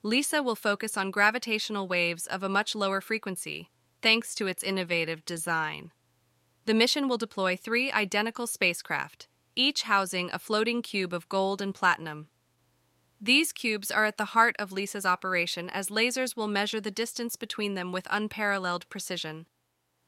LISA will focus on gravitational waves of a much lower frequency, thanks to its innovative design. The mission will deploy three identical spacecraft, each housing a floating cube of gold and platinum. These cubes are at the heart of LISA's operation as lasers will measure the distance between them with unparalleled precision.